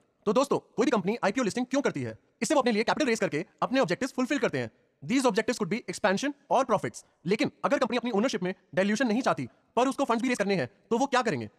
तो दोस्तों कोई भी कंपनी आईपीओ लिस्टिंग क्यों करती है इससे वो अपने लिए कैपिटल रेस करके अपने ऑब्जेक्टिव्स फुलफिल करते हैं these objectives could be expansion और प्रॉफिट्स लेकिन अगर कंपनी अपनी ओनरशिप में डाइल्यूशन नहीं चाहती पर उसको फंड्स भी रेज करने हैं तो वो क्या करेंगे